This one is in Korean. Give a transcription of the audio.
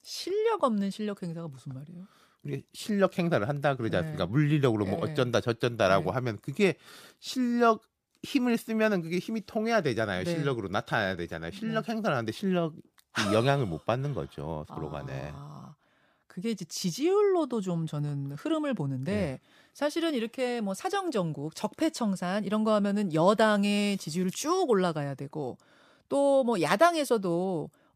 실력 없는 실력행사가 무슨 말이에요? 우리 실력행사를 한다 그러지 네. 않습니까? 물리적으로 네. 뭐 어쩐다 저쩐다라고 네. 하면, 그게 실력, 힘을 쓰면은 그게 힘이 통해야 되잖아요 네. 실력으로 나타나야 되잖아요 실력 행사를 하는데 실력이 영향을 못 받는 거죠 도로 간에 아, 그게 이제 지지율로도 좀 저는 흐름을 보는데 네. 사실은 이렇게 뭐 사정전국 적폐청산 이런 거 하면은 여당의 지지율쭉 올라가야 되고 또뭐 야당에서도